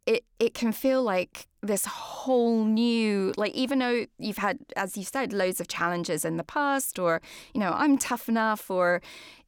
it, it can feel like this whole new like even though you've had as you said loads of challenges in the past or you know I'm tough enough or